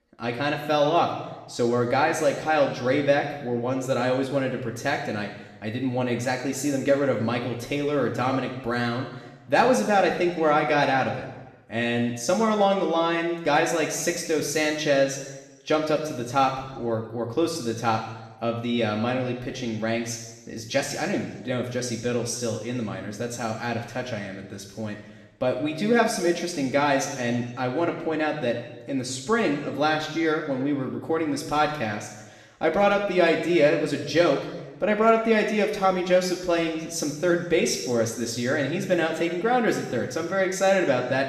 I kind of fell off. So where guys like Kyle Drabeck were ones that I always wanted to protect and I, I didn't want to exactly see them get rid of Michael Taylor or Dominic Brown, that was about I think where I got out of it. And somewhere along the line, guys like Sixto Sanchez jumped up to the top, or or close to the top, of the uh, minor league pitching ranks. Is Jesse? I don't even know if Jesse Biddle's still in the minors. That's how out of touch I am at this point. But we do have some interesting guys, and I want to point out that in the spring of last year when we were recording this podcast i brought up the idea it was a joke but i brought up the idea of tommy joseph playing some third base for us this year and he's been out taking grounders at third so i'm very excited about that